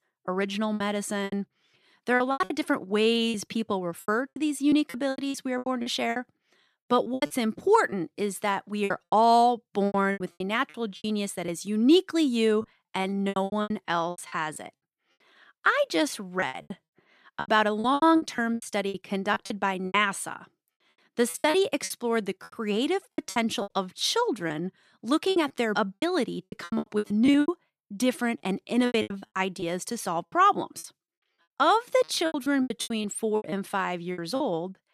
original medicine. There are a lot of different ways people refer to these unique abilities we are born to share. But what's important is that we are all born with a natural genius that is uniquely you and no one else has it. I just read about a long term study conducted by NASA. The study explored the creative potential of children looking at their ability to come up with new, different, and innovative ideas to solve problems. Of the children between four and five years old,